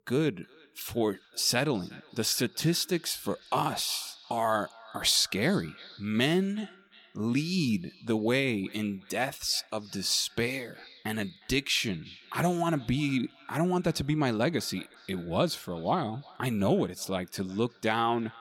good for settling. The statistics for us are are scary. Men Lead the way in deaths of despair and addiction. I don't want to be, I don't want that to be my legacy. It was for a while. I know what it's like to look down